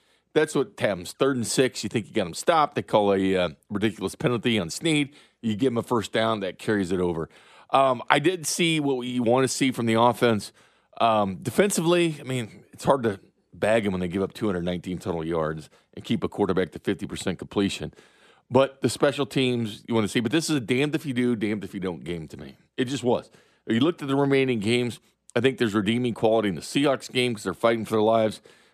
That's what happens. Third and six, you think you got them stopped. They call a uh, ridiculous penalty on Sneed. You give them a first down, that carries it over. Um, I did see what you want to see from the offense. Um, defensively, I mean, it's hard to bag them when they give up 219 total yards and keep a quarterback to 50% completion. But the special teams, you want to see. But this is a damned if you do, damned if you don't game to me. It just was. You looked at the remaining games. I think there's redeeming quality in the Seahawks game because they're fighting for their lives.